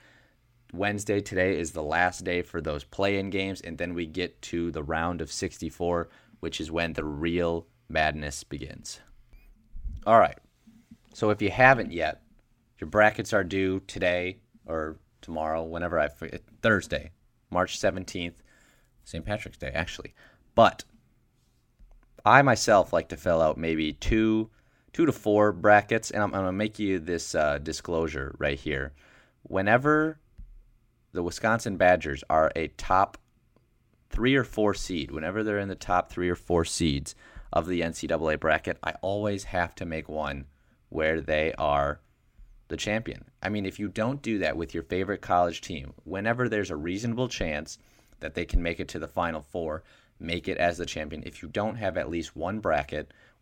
Wednesday today is the last day for those play-in games, and then we get to the round of 64, which is when the real madness begins. All right. So if you haven't yet, your brackets are due today or tomorrow, whenever I Thursday, March 17th, St. Patrick's Day actually. But I myself like to fill out maybe two, two to four brackets, and I'm, I'm gonna make you this uh, disclosure right here. Whenever the Wisconsin Badgers are a top three or four seed. Whenever they're in the top three or four seeds of the NCAA bracket, I always have to make one where they are the champion. I mean, if you don't do that with your favorite college team, whenever there's a reasonable chance that they can make it to the final four, make it as the champion. If you don't have at least one bracket